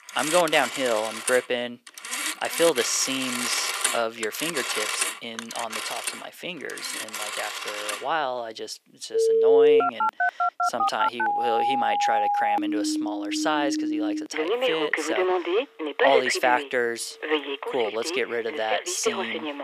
i'm going downhill i'm gripping i feel this seems of your fingertips in on the tops of my fingers and like after a while i just it's just annoying and sometimes he will he might try to cram into a smaller size because he likes a tight fit so all these factors cool let's get rid of that seam